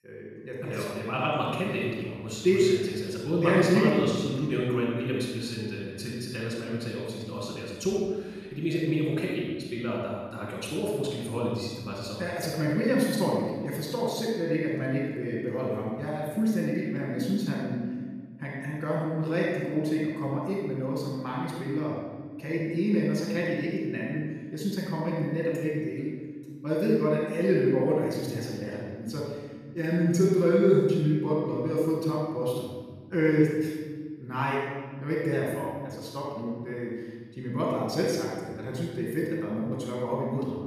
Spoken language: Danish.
jeg, Jamen, jeg, det, er, det er bare ret markante ændringer hos, det, hos Celtics. Altså både Marcus det det Smart og så som du nævnte, Grant Williams blev sendt til, til Dallas Mavericks her i offseason også. Så det er altså to af de mere, mere vokale spillere, der, der har gjort store forskelle for holdet de sidste par sæsoner. altså Grant Williams forstår jeg ikke. Jeg forstår simpelthen ikke, at man ikke vil beholde ham. Jeg er fuldstændig vild med ham. Jeg synes, han, han, han gør nogle rigtig gode ting og kommer ind med noget, som mange spillere kan i den ene ende, og så kan de det ikke den anden. Jeg synes, han kommer ind med netop begge dele. Og jeg ved godt, at alle løber rundt, og jeg synes, det er så latterligt, men så, ja, men så drillede han Jimmy Butler, og det har fået top Boston. Øh, nej, det var ikke derfor. Altså, stop nu. Det, Jimmy Butler har selv sagt det, at han synes, det er fedt, at der er nogen, der tør gå op imod ham.